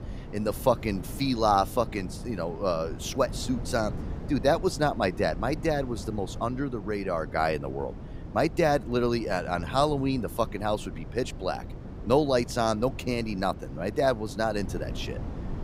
and the fucking Fila fucking, you know, uh, sweatsuits on. Dude, that was not my dad. My dad was the most under the radar guy in the world. My dad literally at, on Halloween, the fucking house would be pitch black, no lights on, no candy, nothing. My dad was not into that shit.